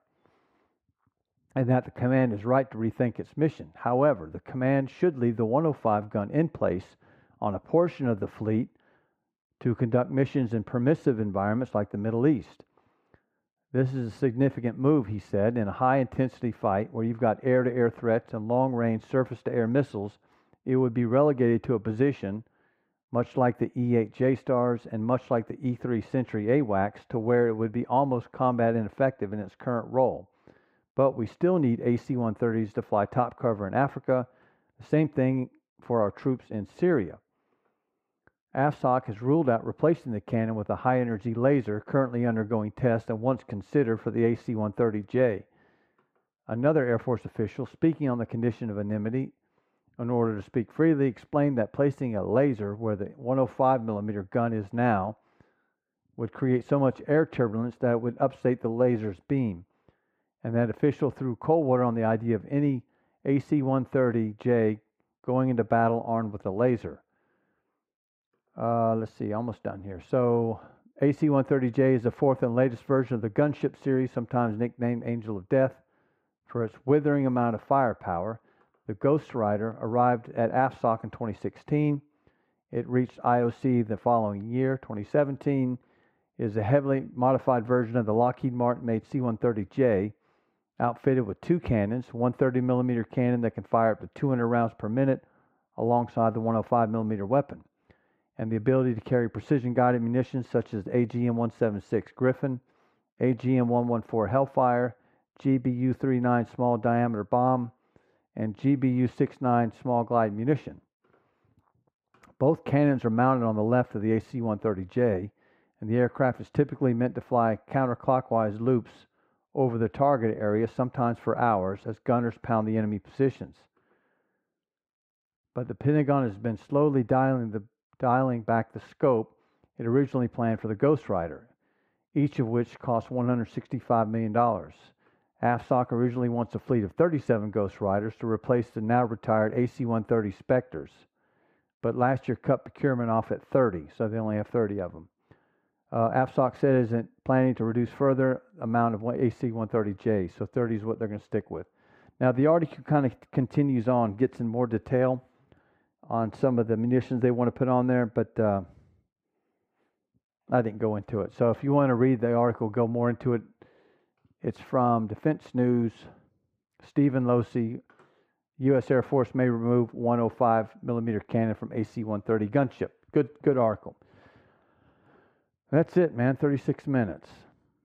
and that the command is right to rethink its mission. However, the command should leave the 105 gun in place on a portion of the fleet to conduct missions in permissive environments like the Middle East. This is a significant move, he said. In a high intensity fight where you've got air to air threats and long range surface to air missiles, it would be relegated to a position, much like the E 8 J Stars and much like the E 3 Century AWACS, to where it would be almost combat ineffective in its current role. But we still need AC 130s to fly top cover in Africa. The same thing for our troops in Syria. AFSOC has ruled out replacing the cannon with a high energy laser currently undergoing test and once considered for the AC 130 J. Another Air Force official speaking on the condition of anonymity in order to speak freely explained that placing a laser where the one hundred five millimeter gun is now would create so much air turbulence that it would upstate the laser's beam. And that official threw cold water on the idea of any AC 130 J going into battle armed with a laser. Uh, let's see, almost done here. So, AC-130J is the fourth and latest version of the gunship series, sometimes nicknamed "Angel of Death" for its withering amount of firepower. The Ghost Rider arrived at AFSOC in 2016. It reached IOC the following year, 2017. Is a heavily modified version of the Lockheed Martin-made C-130J, outfitted with two cannons, 130-millimeter cannon that can fire up to 200 rounds per minute, alongside the 105-millimeter weapon. And the ability to carry precision guided munitions such as AGM 176 Griffin, AGM 114 Hellfire, GBU 39 small diameter bomb, and GBU 69 small glide munition. Both cannons are mounted on the left of the AC 130J, and the aircraft is typically meant to fly counterclockwise loops over the target area, sometimes for hours, as gunners pound the enemy positions. But the Pentagon has been slowly dialing the dialing back the scope it originally planned for the ghost rider each of which cost $165 million afsoc originally wants a fleet of 37 ghost riders to replace the now retired ac130 spectres but last year cut procurement off at 30 so they only have 30 of them uh, afsoc said it isn't planning to reduce further amount of ac130 j so 30 is what they're going to stick with now the article kind of continues on gets in more detail on some of the munitions they want to put on there, but uh, I didn't go into it. So if you want to read the article, go more into it. It's from Defense News. Stephen Losey U.S. Air Force may remove 105 millimeter cannon from AC-130 gunship. Good, good article. That's it, man. Thirty-six minutes.